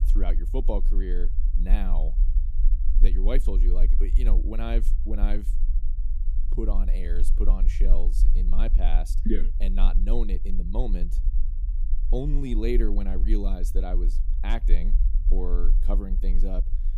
throughout your football career. Now that your wife told you, like you know, when I've when I've put on airs, put on shells in my past, yeah. and not known it in the moment. Only later when I realized that I was acting or covering things up,